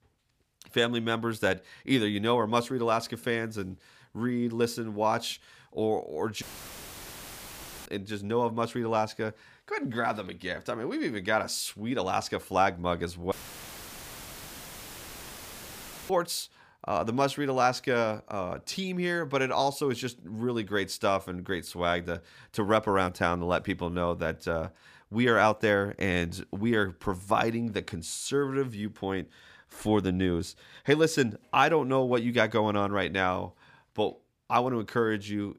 family members that either you know or must read alaska fans and read listen watch or or just and just know of must read alaska go ahead and grab them a gift i mean we've even got a sweet alaska flag mug as well supports uh, the must read alaska uh, team here but it also is just really great stuff and great swag to, to rep around town to let people know that uh, we are out there and we are providing the conservative viewpoint for the news. Hey, listen, I don't know what you got going on right now, but I want to encourage you.